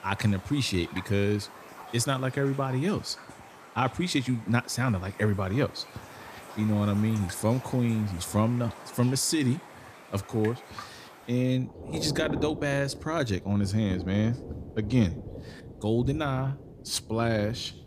i can appreciate because it's not like everybody else i appreciate you not sounding like everybody else you know what i mean he's from queens he's from the from the city of course and he just got a dope ass project on his hands man again golden eye Splash